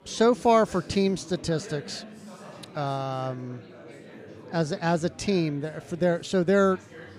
so far for team statistics um as as a team there for their so their